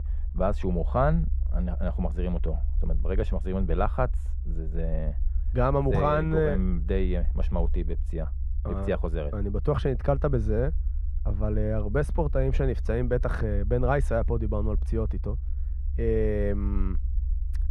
ואז שהוא מוכן, אני, אנחנו מחזירים אותו. זאת אומרת, ברגע שמחזירים אותו בלחץ, זה... זה... גם המוכן... זה די משמעותי בפציעה, אה, בפציעה חוזרת. אני בטוח שנתקלת בזה, אבל הרבה ספורטאים שנפצעים, בטח בן רייס היה פה, דיברנו על פציעות איתו,